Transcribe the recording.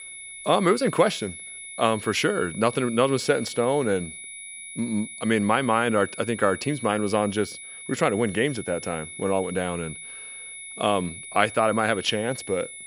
Um, it was in question um, for sure. Nothing, nothing was set in stone, and I mean, my mind, our, I think our team's mind was on just we were trying to win games at that time when it all went down. And um, I thought I might have a chance, but